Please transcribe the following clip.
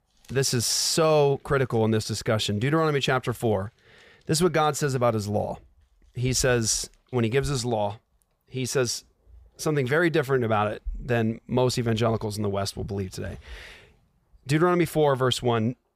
This is so critical in this discussion. Deuteronomy chapter four. This is what God says about his law. He says, when he gives his law, he says something very different about it than most evangelicals in the West will believe today. Deuteronomy four, verse one.